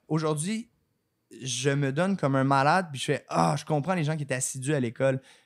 aujourd'hui, je me donne comme un malade, puis je fais Ah, oh, je comprends les gens qui étaient assidus à l'école